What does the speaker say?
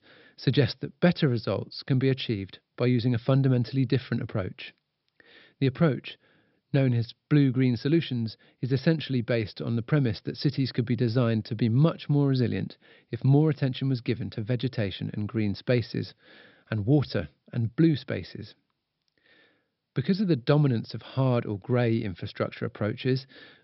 suggest that better results can be achieved by using a fundamentally different approach. The approach known as blue-green solutions is essentially based on the premise that cities could be designed to be much more resilient if more attention was given to vegetation and green spaces and water and blue spaces because of the dominance of hard or gray infrastructure approaches